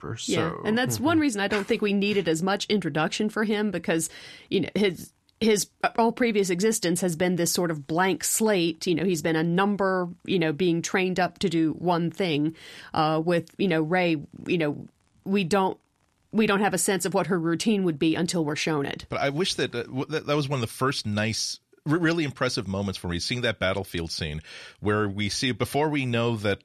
So. Yeah, and that's mm-hmm. one reason I don't think we needed as much introduction for him because you know his. His all previous existence has been this sort of blank slate. You know, he's been a number. You know, being trained up to do one thing. Uh, with you know Ray, you know we don't we don't have a sense of what her routine would be until we're shown it. But I wish that uh, that was one of the first nice. Really impressive moments for me. Seeing that battlefield scene, where we see before we know that